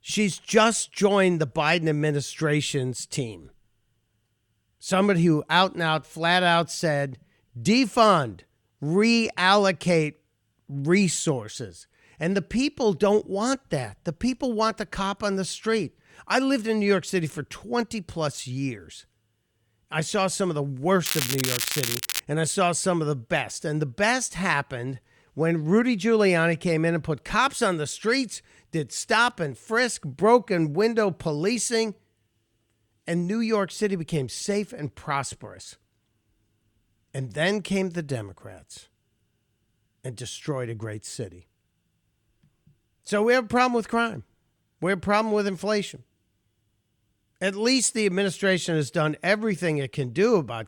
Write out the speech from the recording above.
She's just joined the Biden administration's team. Somebody who out and out flat out said defund, reallocate resources. And the people don't want that. The people want the cop on the street. I lived in New York City for 20 plus years. I saw some of the worst of New York City and I saw some of the best. And the best happened when Rudy Giuliani came in and put cops on the streets, did stop and frisk, broken window policing. And New York City became safe and prosperous. And then came the Democrats and destroyed a great city. So we have a problem with crime. We have a problem with inflation. At least the administration has done everything it can do